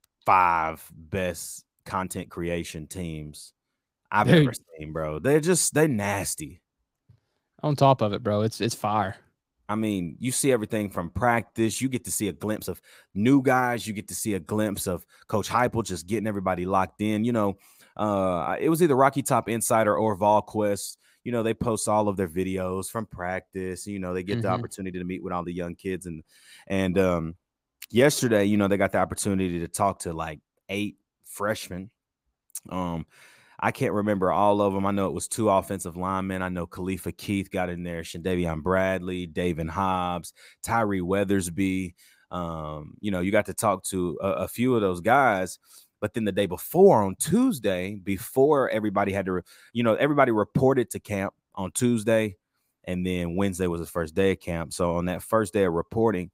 five best content creation teams I've Dang. ever seen, bro. They're just they're nasty. On top of it, bro, it's it's fire. I mean, you see everything from practice, you get to see a glimpse of new guys, you get to see a glimpse of Coach Hypel just getting everybody locked in. You know, uh it was either Rocky Top Insider or Volquest. You know, they post all of their videos from practice. You know, they get the mm-hmm. opportunity to meet with all the young kids. And, and, um, yesterday, you know, they got the opportunity to talk to like eight freshmen. Um, I can't remember all of them. I know it was two offensive linemen. I know Khalifa Keith got in there, on Bradley, David Hobbs, Tyree Weathersby. Um, you know, you got to talk to a, a few of those guys but then the day before on tuesday before everybody had to re- you know everybody reported to camp on tuesday and then wednesday was the first day of camp so on that first day of reporting